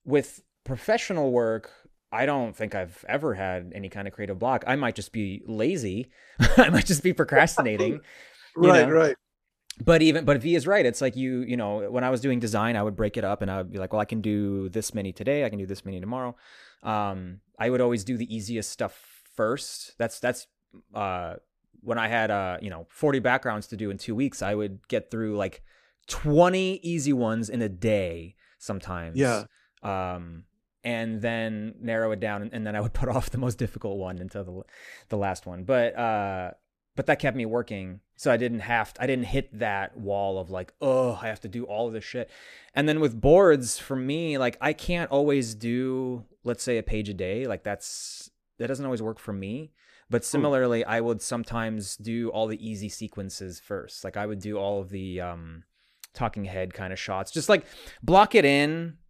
with professional work i don't think i've ever had any kind of creative block i might just be lazy i might just be procrastinating right you know? right but even but v is right it's like you you know when i was doing design i would break it up and i'd be like well i can do this many today i can do this many tomorrow um, i would always do the easiest stuff first that's that's uh, when i had uh, you know 40 backgrounds to do in two weeks i would get through like 20 easy ones in a day sometimes yeah um, and then narrow it down, and then I would put off the most difficult one until the, the last one. But, uh, but that kept me working, so I didn't have to, I didn't hit that wall of like, oh, I have to do all of this shit. And then with boards, for me, like I can't always do, let's say, a page a day. Like that's that doesn't always work for me. But similarly, Ooh. I would sometimes do all the easy sequences first. Like I would do all of the. Um, talking head kind of shots just like block it in